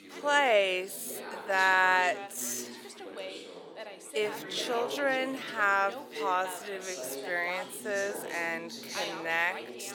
place that if children have positive experiences and connect